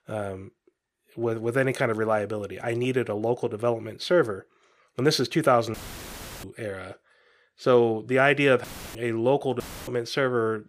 um, with with any kind of reliability. I needed a local development server and this is 2002 era. so the idea of having a local development server